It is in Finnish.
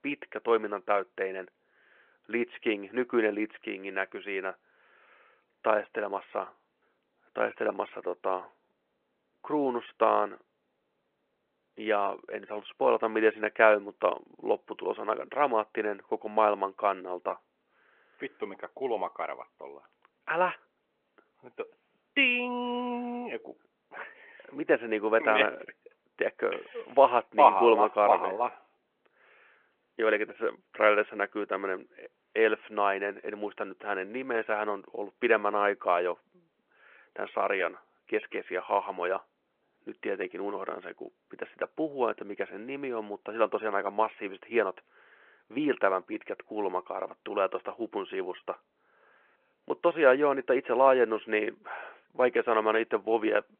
pitkä, toiminnan täytteinen Lich King. Nykyinen Lich Kingi näkyi siinä taistelemassa, taistelemassa tota, kruunustaan. Ja en halua spoilata, miten siinä käy, mutta lopputulos on aika dramaattinen koko maailman kannalta. Vittu, mikä kulmakarvat tuolla Älä. Nyt on ting! Miten se niin kuin vetää, Me... tiedätkö, vahat vahalla, niin Joo, eli tässä trailerissa näkyy tämmöinen elf-nainen. En muista nyt hänen nimeensä. Hän on ollut pidemmän aikaa jo tämän sarjan keskeisiä hahmoja. Nyt tietenkin unohdan se, kun pitäisi sitä puhua, että mikä sen nimi on. Mutta sillä on tosiaan aika massiiviset, hienot, viiltävän pitkät kulmakarvat tulee tuosta hupun sivusta. Mutta tosiaan joo, niitä itse laajennus, niin... Vaikea sanomaan, että itse Vovia